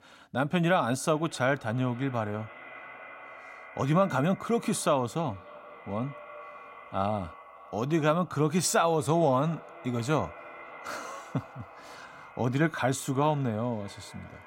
남편이랑 안 싸우고 잘 다녀오길 바래요. 어디만 가면 그렇게 싸워서 원. 아, 어디 가면 그렇게 싸워서 원. 이거죠? 어디를 갈 수가 없네요 하셨습니다.